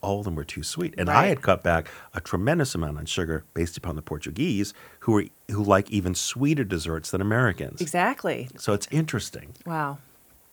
all of them were too sweet, and right. I had cut back a tremendous amount on sugar based upon the Portuguese, who are who like even sweeter desserts than Americans. Exactly. So it's interesting. Wow.